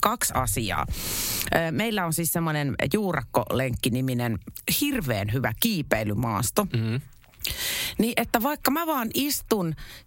kaksi asiaa. Meillä on siis semmoinen juurakko niminen, hirveän hyvä kiipeilymaasto. Mm. Niin että vaikka mä vaan istun